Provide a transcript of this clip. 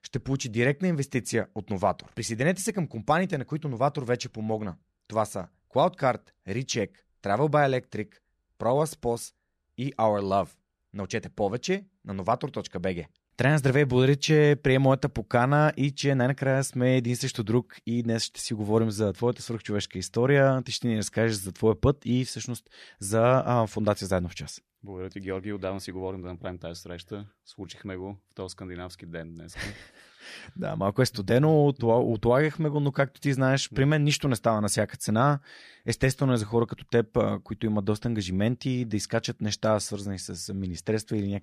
ще получи директна инвестиция от новатор. Присъединете се към компаниите, на които новатор вече помогна. Това са CloudCard, Recheck, Travel by Electric, ProLasPos и OurLove. Научете повече на новатор.бг. Трена здравей, благодаря, че приема моята покана и че най-накрая сме един срещу друг и днес ще си говорим за твоята свърхчовешка история. Ти ще ни разкажеш за твоя път и всъщност за а, фундация заедно в час. Благодаря ти, Георги. Отдавна си говорим да направим тази среща. Случихме го в този скандинавски ден днес. да, малко е студено, отлагахме го, но както ти знаеш, при мен нищо не става на всяка цена. Естествено е за хора като теб, които имат доста ангажименти да изкачат неща, свързани с министерства или